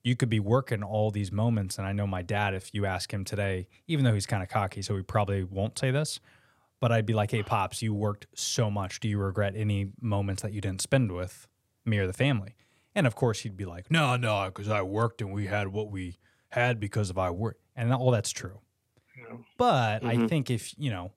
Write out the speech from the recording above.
you could be working all these moments. And I know my dad. If you ask him today, even though he's kind of cocky, so he probably won't say this, but I'd be like, "Hey, pops, you worked so much. Do you regret any moments that you didn't spend with me or the family?" And of course, he'd be like, "No, no, because I worked and we had what we had because of our work." And all that's true. Yeah. But mm-hmm. I think if you know.